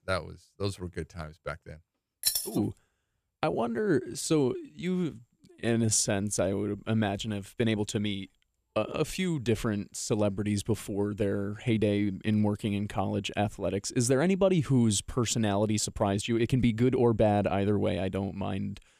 that was those were good times back then. Ooh, I wonder. So you, in a sense, I would imagine, have been able to meet a, a few different celebrities before their heyday in working in college athletics. Is there anybody whose personality surprised you? It can be good or bad. Either way, I don't mind.